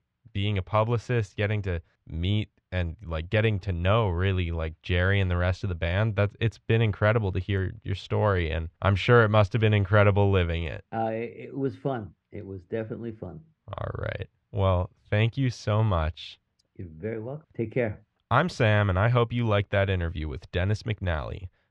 being a publicist, getting to meet and like getting to know really like Jerry and the rest of the band. That's it's been incredible to hear your story, and I'm sure it must have been incredible living it. Uh, it was fun. It was definitely fun. All right. Well, thank you so much. You're very welcome. Take care. I'm Sam, and I hope you liked that interview with Dennis McNally,